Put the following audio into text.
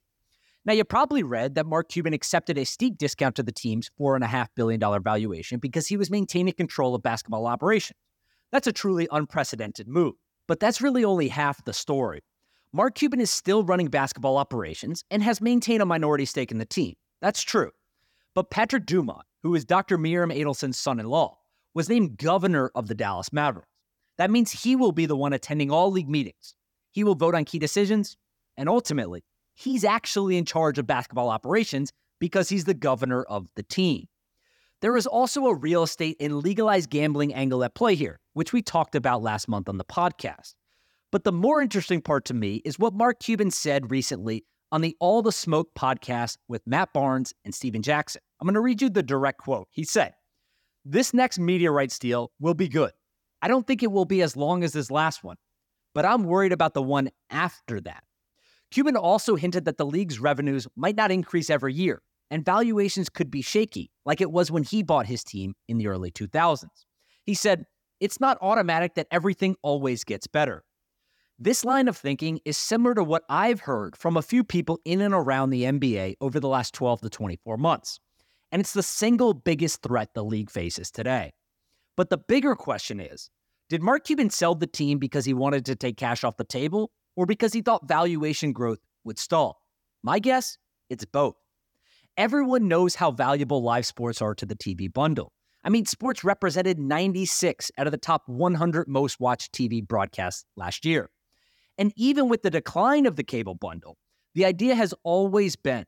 Now you probably read that Mark Cuban accepted a steep discount to the team's four and a half billion dollar valuation because he was maintaining control of basketball operations. That's a truly unprecedented move. But that's really only half the story. Mark Cuban is still running basketball operations and has maintained a minority stake in the team. That's true. But Patrick Dumont, who is Dr. Miriam Adelson's son in law, was named governor of the Dallas Mavericks. That means he will be the one attending all league meetings. He will vote on key decisions. And ultimately, he's actually in charge of basketball operations because he's the governor of the team. There is also a real estate and legalized gambling angle at play here, which we talked about last month on the podcast. But the more interesting part to me is what Mark Cuban said recently on the All the Smoke podcast with Matt Barnes and Steven Jackson. I'm going to read you the direct quote. He said, This next meteorite steal will be good. I don't think it will be as long as this last one, but I'm worried about the one after that. Cuban also hinted that the league's revenues might not increase every year and valuations could be shaky like it was when he bought his team in the early 2000s. He said, It's not automatic that everything always gets better. This line of thinking is similar to what I've heard from a few people in and around the NBA over the last 12 to 24 months. And it's the single biggest threat the league faces today. But the bigger question is did Mark Cuban sell the team because he wanted to take cash off the table or because he thought valuation growth would stall? My guess? It's both. Everyone knows how valuable live sports are to the TV bundle. I mean, sports represented 96 out of the top 100 most watched TV broadcasts last year. And even with the decline of the cable bundle, the idea has always been